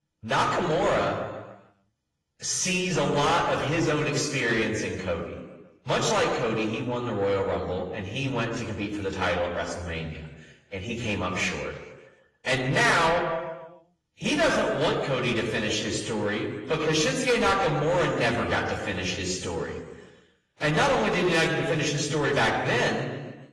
Nakamura sees a lot of his own experience in Cody. Much like Cody, he won the Royal Rumble, and he went to compete for the title at WrestleMania, and he came up short. And now. He doesn't want Cody to finish his story because Shinsuke Nakamura never got to finish his story. And not only did he not get to finish his story back then,